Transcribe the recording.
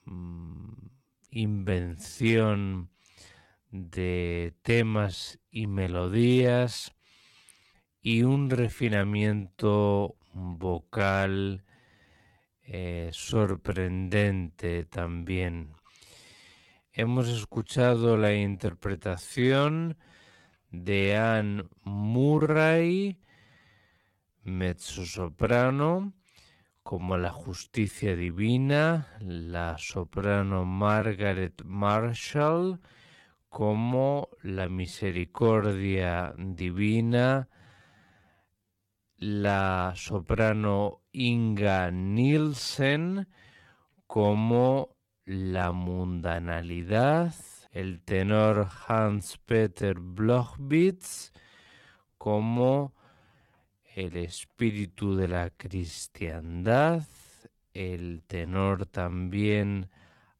invención de temas y melodías y un refinamiento vocal eh, sorprendente también Hemos escuchado la interpretación de Anne Murray, mezzo soprano, como la justicia divina, la soprano Margaret Marshall como la misericordia divina, la soprano Inga Nielsen como la mundanalidad, el tenor Hans-Peter Blochwitz como el espíritu de la cristiandad, el tenor también...